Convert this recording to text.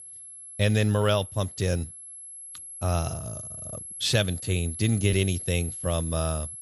and then morel pumped in uh 17, didn't get anything from